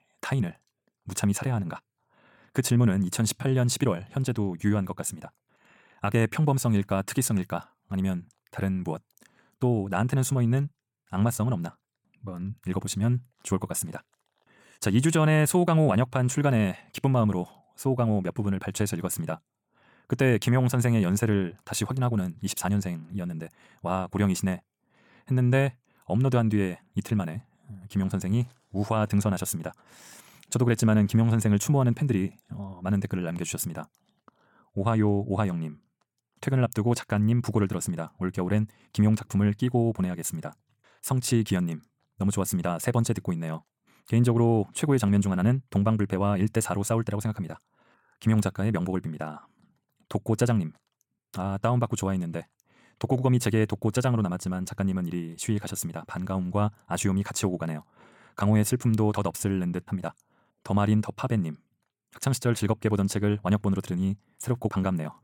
타인을 무참히 살해하는가 그 질문은 2018년 11월 현재도 유효한 것 같습니다. 악의 평범성일까 특이성일까 아니면 다른 무엇 또 나한테는 숨어 있는 악마성은 없나 한번 읽어 보시면 좋을 것 같습니다. 자, 2주 전에 소강호 완역판 출간에 기쁜 마음으로 소강호 몇 부분을 발췌해서 읽었습니다. 그때 김용 선생의 연세를 다시 확인하고는 24년생이었는데 와 고령이시네 했는데 업로드한 뒤에 이틀 만에 김용 선생이 우화 등선하셨습니다. 저도 그랬지만은 김용 선생을 추모하는 팬들이 많은 댓글을 남겨주셨습니다. 오하요 오하영님. 퇴근을 앞두고 작가님 부고를 들었습니다. 올 겨울엔 김용 작품을 끼고 보내야겠습니다. 성치기현님, 너무 좋았습니다. 세 번째 듣고 있네요. 개인적으로 최고의 장면 중 하나는 동방불패와 1대4로 싸울 때라고 생각합니다. 김용 작가의 명복을 빕니다. 독고 짜장님, 아, 다운받고 좋아했는데. 독고구검이 제게 독고짜장으로 남았지만 작가님은 이리 쉬이 가셨습니다. 반가움과 아쉬움이 같이 오고 가네요. 강호의 슬픔도 덧없을는 듯합니다. 더마린 더파베님 학창 시절 즐겁게 보던 책을 완역본으로 들으니 새롭고 반갑네요.